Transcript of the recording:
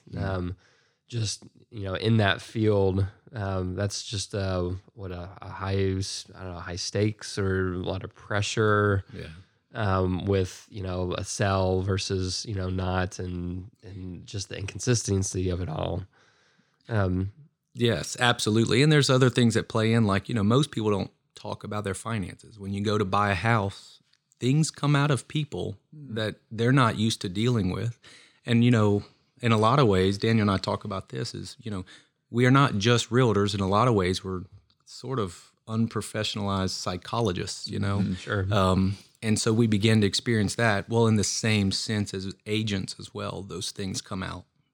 just you know, in that field. Um that's just uh what a, a high I I don't know, high stakes or a lot of pressure yeah. um with you know, a sell versus, you know, not and and just the inconsistency of it all. Um Yes, absolutely. And there's other things that play in, like, you know, most people don't talk about their finances. When you go to buy a house, things come out of people that they're not used to dealing with. And, you know, in a lot of ways, Daniel and I talk about this is, you know, we are not just realtors. In a lot of ways, we're sort of unprofessionalized psychologists, you know? Sure. Um, And so we begin to experience that. Well, in the same sense as agents as well, those things come out,